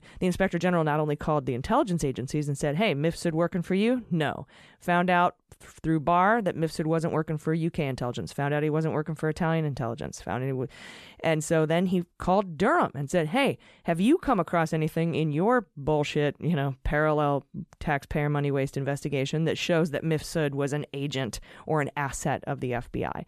the inspector general not only called the intelligence agencies and said hey mifsud working for you no found out through barr that mifsud wasn't working for uk intelligence found out he wasn't working for italian intelligence found any wo- and so then he called durham and said hey have you come across anything in your bullshit you know parallel taxpayer money waste investigation that shows that mifsud was an agent or an asset of the fbi